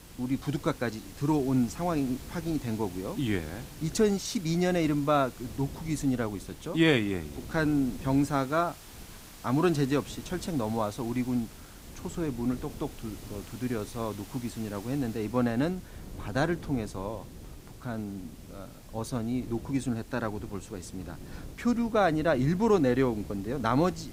우리 부두까지 들어온 상황이 확인이 된 거고요. 예. 2012년에 이른바 그 노크 기순이라고 있었죠. 예예. 예, 예. 북한 병사가 아무런 제재 없이 철책 넘어와서 우리 군 초소의 문을 똑똑 두드려서 노크 기순이라고 했는데 이번에는 바다를 통해서. 북한 어선이 노크 기술을 했다라고도 볼 수가 있습니다. 표류가 아니라 일부러 내려온 건데요. 나머지